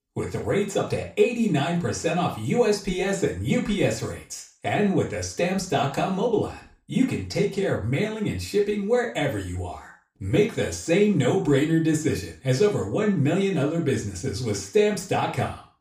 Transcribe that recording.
With rates up to 89% off USPS and UPS rates. And with the Stamps.com mobile app, you can take care of mailing and shipping wherever you are. Make the same no brainer decision as over 1 million other businesses with Stamps.com.